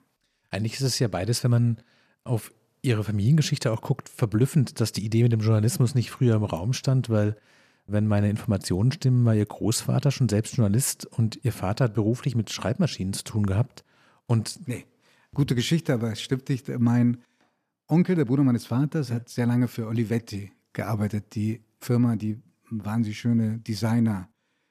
Eigentlich ist es ja beides, wenn man auf ihre Familiengeschichte auch guckt verblüffend, dass die Idee mit dem Journalismus nicht früher im Raum stand, weil wenn meine Informationen stimmen, war ihr Großvater schon selbst Journalist und ihr Vater hat beruflich mit Schreibmaschinen zu tun gehabt und nee, gute Geschichte, aber es stimmt nicht, mein Onkel, der Bruder meines Vaters, hat sehr lange für Olivetti gearbeitet, die Firma, die wahnsinnig schöne Designer